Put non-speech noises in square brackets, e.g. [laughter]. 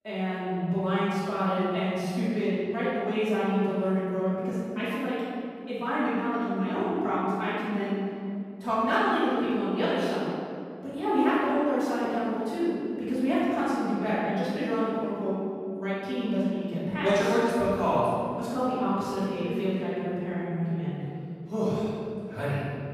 and blind spotted and stupid and right the ways I need to learn and grow it because I feel like if I'm acknowledging my own problems I can then talk not only to the people on the other side but yeah we have to hold our side accountable too because we have to constantly do better and just because you're on the quote unquote right team doesn't mean you get a pass what's your gorgeous book called it's called the opposite of hate a field guide to repairing our humanity oh [sighs] honey